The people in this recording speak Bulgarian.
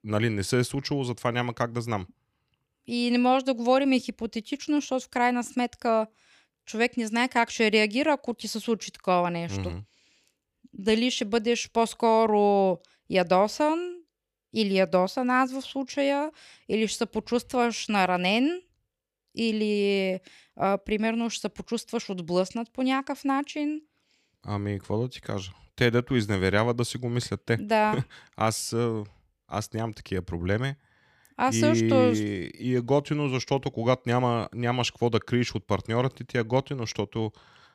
Нали, не се е случило, затова няма как да знам. И не може да говорим и хипотетично, защото в крайна сметка. Човек не знае как ще реагира, ако ти се случи такова нещо. Mm-hmm. Дали ще бъдеш по-скоро ядосан, или ядосан аз в случая, или ще се почувстваш наранен, или а, примерно ще се почувстваш отблъснат по някакъв начин. Ами, какво да ти кажа? Те дето изневеряват да си го мислят те. Да, аз, аз нямам такива проблеми. Аз също. И, и е готино, защото когато няма, нямаш какво да криеш от партньора ти е готино, защото.